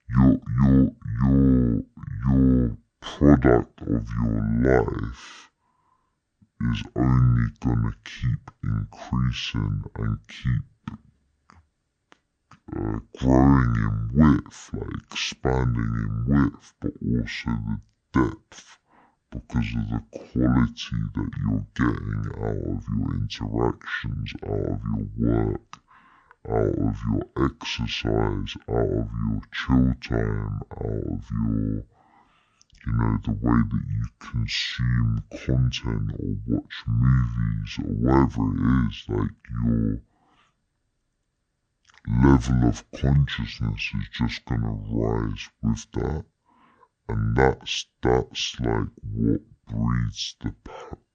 your your your your product of your life is only gonna keep increasing and keep uh, growing in width, like expanding in width, but also the depth. Because of the quality that you're getting out of your interactions, out of your work, out of your exercise, out of your chill time, out of your, you know, the way that you consume content or watch movies or whatever it is, like your level of consciousness is just gonna rise with that. And that's that's like what breeds the